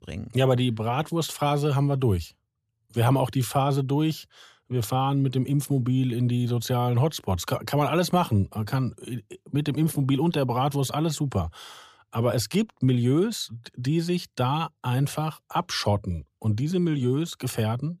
bringen. Ja, aber die Bratwurstphase haben wir durch. Wir haben auch die Phase durch, wir fahren mit dem Impfmobil in die sozialen Hotspots. Kann man alles machen. Man kann mit dem Impfmobil und der Bratwurst, alles super. Aber es gibt Milieus, die sich da einfach abschotten. Und diese Milieus gefährden